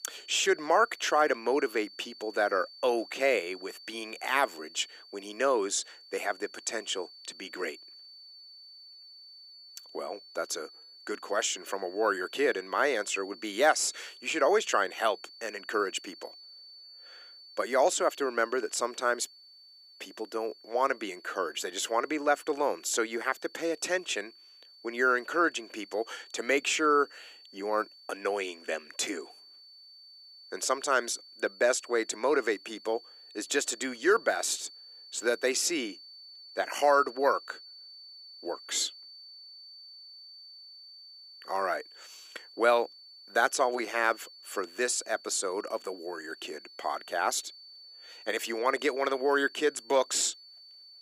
Should Mark try to motivate people that are okay with being average when he knows they have the potential to be great? Well, that's a good question from a warrior kid, and my answer would be yes. You should always try and help and encourage people. But you also have to remember that sometimes. People don't want to be encouraged. They just want to be left alone. So you have to pay attention when you're encouraging people to make sure you aren't annoying them too. And sometimes the best way to motivate people is just to do your best so that they see that hard work works. All right. Well, that's all we have for this episode of the Warrior Kid podcast. And if you want to get one of the Warrior Kid's books,